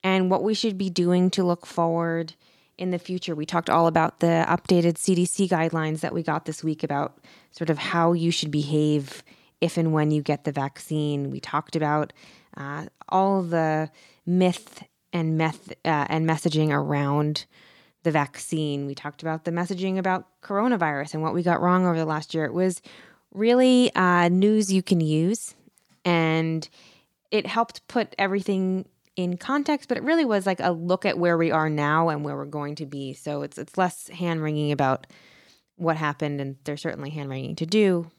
and what we should be doing to look forward in the future. We talked all about the updated CDC guidelines that we got this week about sort of how you should behave if and when you get the vaccine. We talked about uh, all the myth and, meth- uh, and messaging around. The vaccine. We talked about the messaging about coronavirus and what we got wrong over the last year. It was really uh, news you can use, and it helped put everything in context. But it really was like a look at where we are now and where we're going to be. So it's it's less hand wringing about what happened, and there's certainly hand wringing to do.